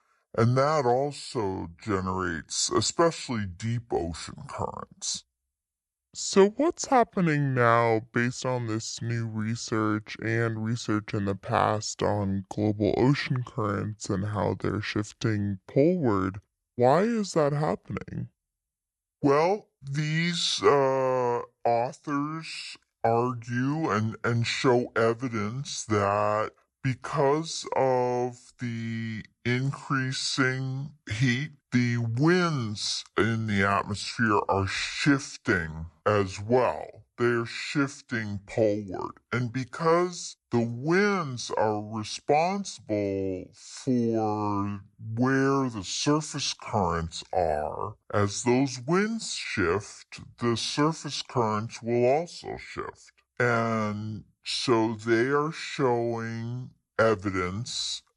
And that also generates, especially, deep ocean currents. So, what's happening now based on this new research and research in the past on global ocean currents and how they're shifting poleward? Why is that happening? Well, these uh, authors argue and, and show evidence that because of the increasing heat, the winds in the atmosphere are shifting as well. They're shifting poleward. And because the winds are responsible for where the surface currents are, as those winds shift, the surface currents will also shift. And so they are showing evidence